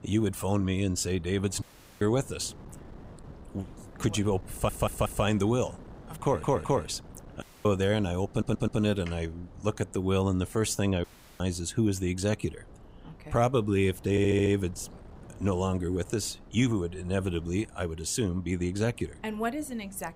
you would phone me and say david's longer with us could you go find the will of course go there and i open it and i look at the will and the first thing i realize is who is the executor Okay. Probably if David's no longer with us, you would inevitably, I would assume, be the executor. And what is an